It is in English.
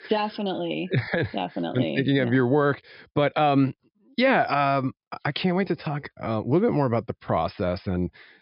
definitely, definitely. thinking of yeah. your work. But um, yeah, um, I can't wait to talk a little bit more about the process. And,